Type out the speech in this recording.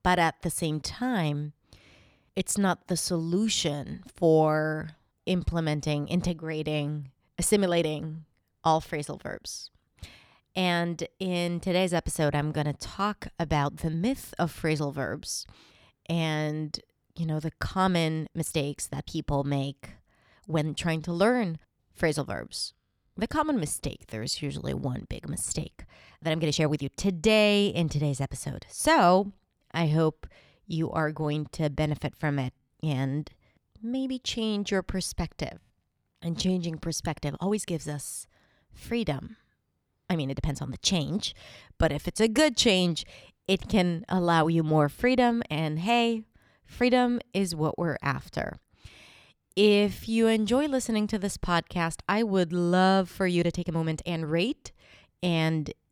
But at the same time, it's not the solution for implementing, integrating, assimilating. All phrasal verbs. And in today's episode, I'm going to talk about the myth of phrasal verbs and, you know, the common mistakes that people make when trying to learn phrasal verbs. The common mistake, there's usually one big mistake that I'm going to share with you today in today's episode. So I hope you are going to benefit from it and maybe change your perspective. And changing perspective always gives us freedom. I mean, it depends on the change, but if it's a good change, it can allow you more freedom. And hey, freedom is what we're after. If you enjoy listening to this podcast, I would love for you to take a moment and rate and